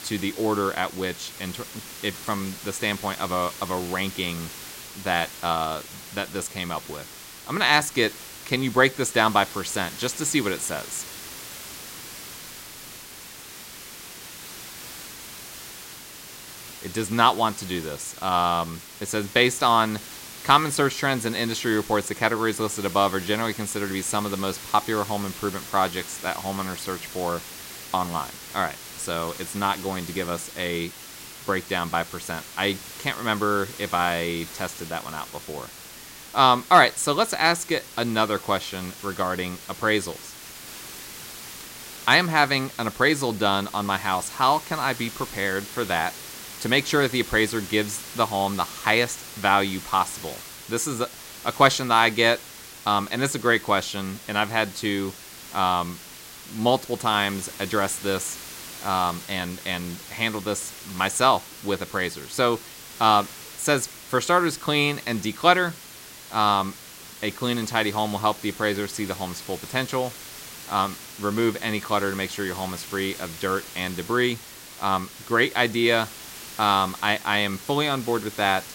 to the order at which, and from the standpoint of a, of a ranking that, uh, that this came up with. I'm going to ask it. Can you break this down by percent just to see what it says? It does not want to do this. Um, it says based on. Common search trends and industry reports, the categories listed above are generally considered to be some of the most popular home improvement projects that homeowners search for online. All right, so it's not going to give us a breakdown by percent. I can't remember if I tested that one out before. Um, all right, so let's ask it another question regarding appraisals. I am having an appraisal done on my house. How can I be prepared for that? To make sure that the appraiser gives the home the highest value possible. This is a question that I get, um, and it's a great question. And I've had to um, multiple times address this um, and and handle this myself with appraiser. So uh, it says for starters, clean and declutter. Um, a clean and tidy home will help the appraiser see the home's full potential. Um, remove any clutter to make sure your home is free of dirt and debris. Um, great idea. Um, I, I am fully on board with that